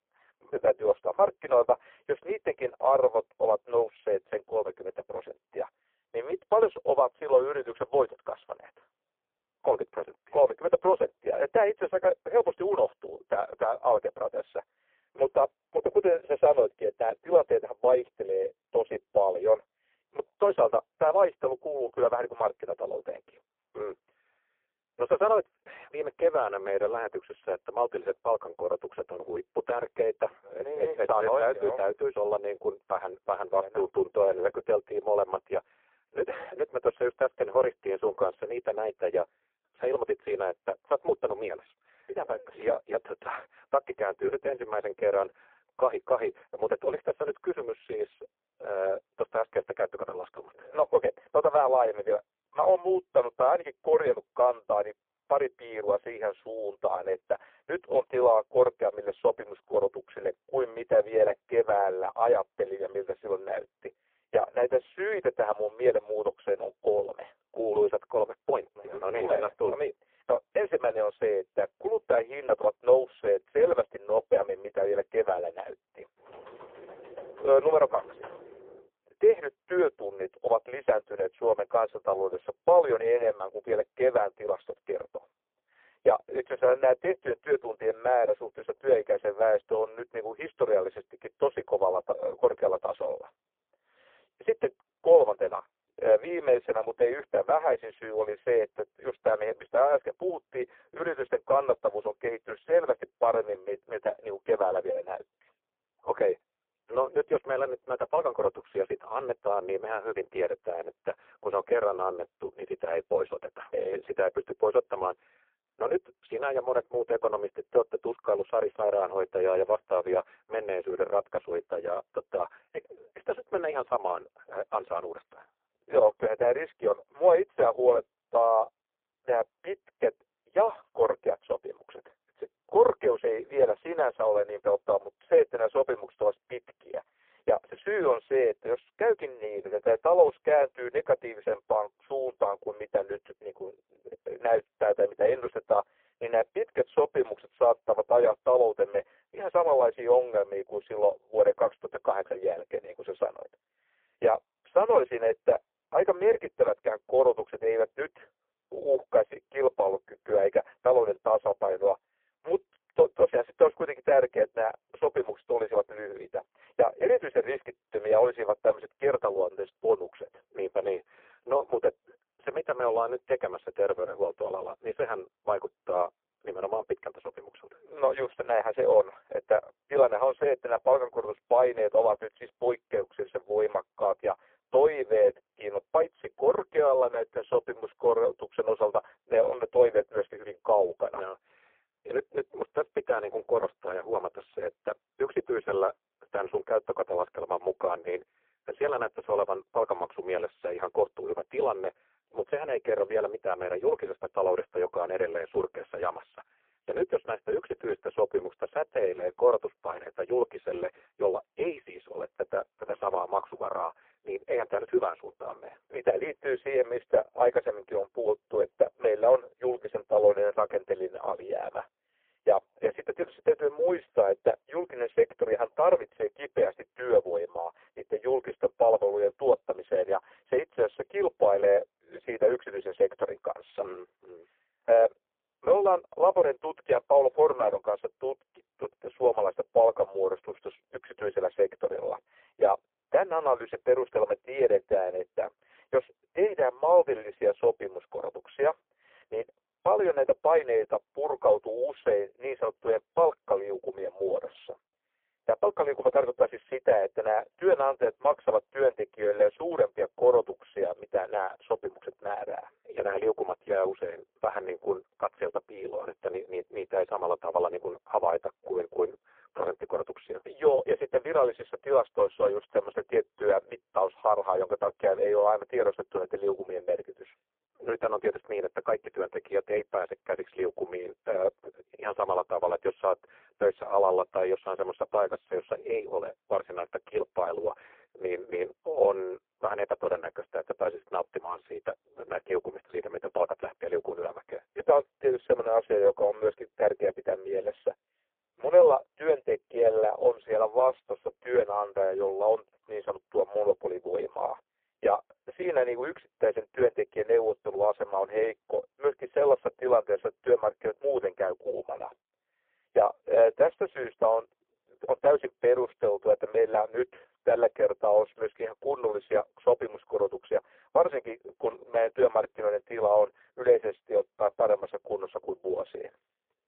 mitä täytyy ostaa markkinoilta. Jos niidenkin arvot ovat nousseet sen 30 prosenttia, niin mit, paljon ovat silloin yrityksen voitot kasvaneet? 30 prosenttia. 30 prosenttia. Ja tämä itse asiassa aika helposti unohtuu, tämä, tämä algebra tässä. Mutta, mutta, kuten sä sanoitkin, että nämä tilanteet vaihtelee tosi paljon. Mutta toisaalta tämä vaihtelu kuuluu kyllä vähän niin kuin markkinatalouteenkin. Mm. No sä sanoit viime keväänä meidän lähetyksessä, että maltilliset palkankorotukset on huipputärkeitä. Niin, et, et, et, sanoin, nyt täytyy täytyy, täytyisi olla niin kuin vähän, vähän vastuuntuntoa ja nyökyteltiin molemmat. Ja nyt, nyt me tuossa just äsken horistiin sun kanssa niitä näitä ja sä ilmoitit siinä, että sä oot muuttanut mielessä. Mitä paikkaa? Ja, ja tota, takki kääntyy nyt ensimmäisen kerran, kahi kahi, mutta oliko tässä nyt kysymys siis äh, tuosta äskeistä käyttökatan laskelmasta? No okei, okay. mä otan vähän laajemmin vielä. Mä oon muuttanut tai ainakin korjannut kantaa, niin pari piirua siihen suuntaan, että nyt on tilaa korkeammille sopimuskorotuksille kuin mitä vielä keväällä ajattelin ja miltä silloin näytti. Ja näitä syitä tähän mun mielenmuutokseen on kolme kuuluisat kolme pointtia. No, no niin, on no niin. No, ensimmäinen on se, että kuluttajahinnat ovat nousseet selvästi nopeammin, mitä vielä keväällä näytti. Öö, numero kaksi. Tehdyt työtunnit ovat lisääntyneet Suomen kansantaloudessa paljon enemmän kuin vielä kevään tilastot kertoo. Ja itse asiassa nämä tehtyjen työtuntien määrä suhteessa työikäisen väestöön on nyt niin kuin historiallisestikin tosi kovalla, korkealla tasolla. Ja sitten kolmantena. Viimeisenä, mutta ei yhtään vähäisin syy oli se, että just tämä, mistä äsken puhuttiin, yritysten kannattavuus on kehittynyt selvästi paremmin, miltä keväällä vielä näytti. Okei. No nyt jos meillä nyt näitä palkankorotuksia sitten annetaan, niin mehän hyvin tiedetään, että kun se on kerran annettu, niin sitä ei poisoteta. S- sitä ei pysty poisottamaan. No nyt sinä ja monet muut ekonomistit, te olette tuskailut Sari sairaanhoitajaa ja vastaavia menneisyyden ratkaisuja. Ja, tota, eikö eikö tässä nyt mennä ihan samaan ansaan uudestaan? Joo, kyllähän tämä riski on. Mua itseä huolettaa nämä pitkät ja korkeat sopimukset. Että se korkeus ei vielä sinänsä ole niin pelottava, mutta se, että nämä sopimukset ovat pitkiä. Ja se syy on se, että jos käykin niin, että tämä talous kääntyy negatiivisempaan suuntaan kuin mitä nyt niin kuin näyttää tai mitä ennustetaan, niin nämä pitkät sopimukset saattavat ajaa taloutemme ihan samanlaisiin ongelmia kuin silloin vuoden 2008 jälkeen, niin kuin sä sanoit. Ja Sanoisin, että aika merkittävätkään korotukset eivät nyt uhkaisi kilpailukykyä eikä talouden tasapainoa, mutta tosiaan sitten olisi kuitenkin tärkeää, että nämä sopimukset olisivat lyhyitä. Ja erityisen riskittömiä olisivat tämmöiset kertaluonteiset bonukset. Niinpä niin. No, mutta se mitä me ollaan nyt tekemässä terveydenhuoltoalalla, niin sehän vaikuttaa nimenomaan pitkältä sopimukselta. No just näinhän se on, että tilannehan on se, että nämä palkankorotuspaineet ovat nyt siis poikkeuksellisen voimakkaat, ja toiveetkin, on no paitsi korkealla näiden sopimuskorotuksen osalta, ne on ne toiveet myöskin hyvin kaukana. Ja nyt, nyt musta tästä pitää niin kuin korostaa ja huomata se, että yksityisellä tämän sun käyttökatalaskelman mukaan niin siellä näyttäisi olevan mielessä ihan kohtuu hyvä tilanne, mutta sehän ei kerro vielä mitään meidän julkisesta taloudesta, joka on edelleen surkeassa jamassa. Ja nyt jos näistä yksityistä sopimuksista säteilee korotuspaineita julkiselle, jolla ei siis ole tätä, tätä samaa maksuvaraa, niin eihän tämä nyt hyvään suuntaan mene. Mitä niin liittyy siihen, mistä aikaisemminkin on puhuttu, että meillä on julkisen talouden rakenteellinen alijäämä. Ja, ja sitten tietysti täytyy muistaa, että julkinen sektorihan tarvitsee kipeästi työvoimaa niiden julkisten palvelujen tuottamiseen, ja se itse asiassa kilpailee siitä yksityisen sektorin kanssa. Mm, mm. Me ollaan laboren tutkijan Paolo Fornaron kanssa tutkittu tätä suomalaista palkanmuodostusta yksityisellä sektorilla. Ja tämän analyysin perusteella me tiedetään, että jos tehdään maltillisia sopimuskorotuksia, niin. Paljon näitä paineita purkautuu usein niin sanottujen palkkaliukumien muodossa. Tämä palkkaliukuma tarkoittaa siis sitä, että nämä työnantajat maksavat työntekijöille suurempia korotuksia, mitä nämä sopimukset määrää. Ja nämä liukumat jää usein vähän niin kuin katselta piiloon, että niitä ei samalla tavalla niin kuin havaita kuin, kuin prosenttikorotuksia. Joo, ja sitten virallisissa tilastoissa on just semmoista tiettyä mittausharhaa, jonka takia ei ole aina tiedostettu näitä liukumien merkitys. Nythän on tietysti niin, että kaikki työntekijät ei pääse käsiksi liukumiin ö, ihan samalla tavalla, että jos saat töissä alalla tai jossain semmoisessa paikassa, jossa ei ole varsinaista kilpailua, niin, niin on vähän epätodennäköistä, että sä pääsisit nauttimaan siitä, näistä liukumista siitä, miten palkat lähtee liukuun ylämäkeen. Ja tämä on tietysti sellainen asia, joka on myöskin tärkeä pitää mielessä. Monella työntekijällä on siellä vastassa työnantaja, jolla on niin sanottua monopolivoimaa. Ja siinä niin kuin yksittäisen työntekijän neuvotteluasema on heikko, myöskin sellaisessa tilanteessa, että työmarkkinat muuten käy kuumana. Ja tästä syystä on, on täysin perusteltu, että meillä nyt tällä kertaa olisi myöskin ihan kunnollisia sopimuskorotuksia, varsinkin kun meidän työmarkkinoiden tila on yleisesti ottaen paremmassa kunnossa kuin vuosiin.